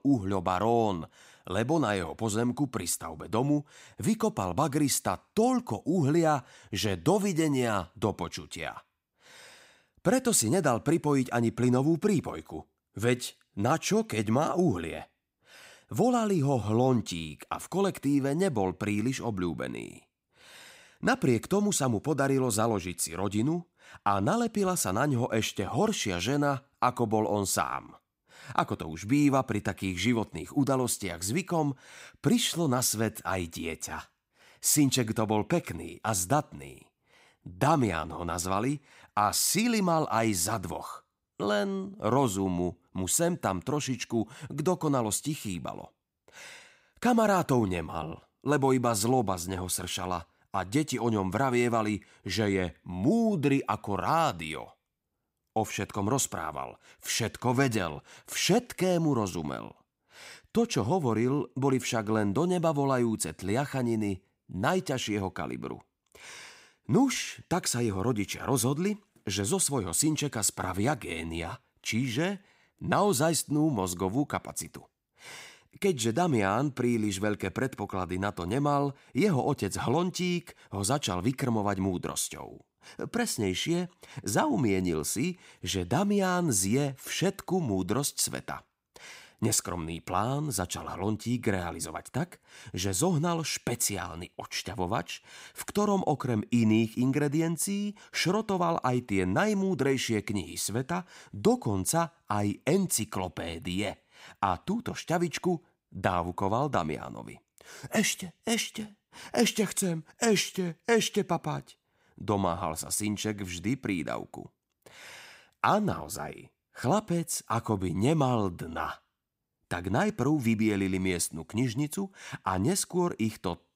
uhľobarón, lebo na jeho pozemku pri stavbe domu vykopal bagrista toľko uhlia, že dovidenia do počutia. Preto si nedal pripojiť ani plynovú prípojku. Veď na čo, keď má uhlie? Volali ho hlontík a v kolektíve nebol príliš obľúbený. Napriek tomu sa mu podarilo založiť si rodinu a nalepila sa na neho ešte horšia žena ako bol on sám. Ako to už býva pri takých životných udalostiach zvykom, prišlo na svet aj dieťa. Sinček to bol pekný a zdatný. Damian ho nazvali a síly mal aj za dvoch. Len rozumu mu sem tam trošičku k dokonalosti chýbalo. Kamarátov nemal, lebo iba zloba z neho sršala a deti o ňom vravievali, že je múdry ako rádio. O všetkom rozprával, všetko vedel, všetkému rozumel. To, čo hovoril, boli však len do neba volajúce tliachaniny najťažšieho kalibru. Nuž, tak sa jeho rodičia rozhodli, že zo svojho synčeka spravia génia, čiže naozajstnú mozgovú kapacitu. Keďže Damian príliš veľké predpoklady na to nemal, jeho otec Hlontík ho začal vykrmovať múdrosťou. Presnejšie, zaumienil si, že Damian zje všetku múdrosť sveta. Neskromný plán začal Hlontík realizovať tak, že zohnal špeciálny odšťavovač, v ktorom okrem iných ingrediencií šrotoval aj tie najmúdrejšie knihy sveta, dokonca aj encyklopédie. A túto šťavičku dávkoval Damianovi. Ešte, ešte, ešte chcem, ešte, ešte papať. Domáhal sa synček vždy prídavku. A naozaj, chlapec akoby nemal dna. Tak najprv vybielili miestnu knižnicu a neskôr ich to